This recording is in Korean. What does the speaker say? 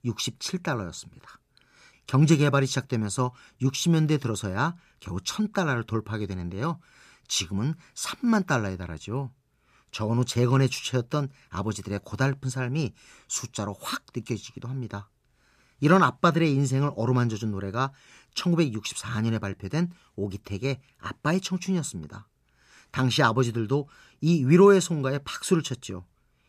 67달러였습니다. 경제 개발이 시작되면서 60년대에 들어서야 겨우 1000달러를 돌파하게 되는데요. 지금은 3만달러에 달하죠. 전후 재건의 주체였던 아버지들의 고달픈 삶이 숫자로 확 느껴지기도 합니다. 이런 아빠들의 인생을 어루만져 준 노래가 1964년에 발표된 오기택의 아빠의 청춘이었습니다. 당시 아버지들도 이 위로의 손가에 박수를 쳤죠.